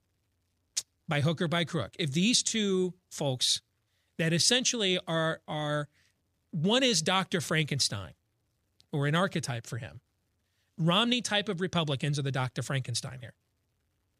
by hook or by crook, if these two folks. That essentially are, are one is Doctor Frankenstein or an archetype for him, Romney type of Republicans are the Doctor Frankenstein here,